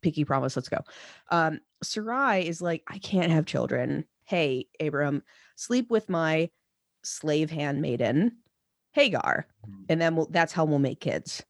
picky promise let's go um, sarai is like i can't have children hey abram sleep with my slave handmaiden hagar and then we'll, that's how we'll make kids